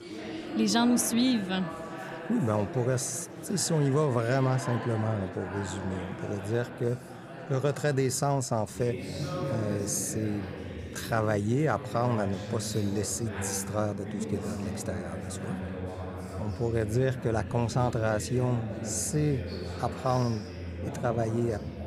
les gens nous suivent. Oui, ben on pourrait, si on y va vraiment simplement, là, pour résumer, on pourrait dire que le retrait des sens, en fait, euh, c'est travailler, apprendre à ne pas se laisser distraire de tout ce qui est à l'extérieur de soi. On pourrait dire que la concentration, c'est apprendre et travailler à ne